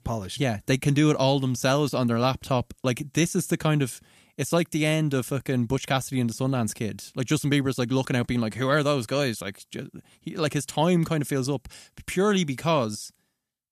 polished. Yeah. They can do it all themselves on their laptop. Like this is the kind of it's like the end of fucking Butch Cassidy and the Sundance Kid. Like Justin Bieber's like looking out being like, Who are those guys? Like just, he like his time kind of fills up purely because